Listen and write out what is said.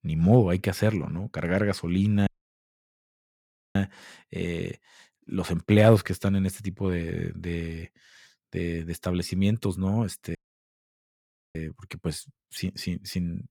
Ni modo, hay que hacerlo, ¿no? Cargar gasolina, eh, los empleados que están en este tipo de, de, de, de establecimientos, ¿no? Este, porque pues sin... sin, sin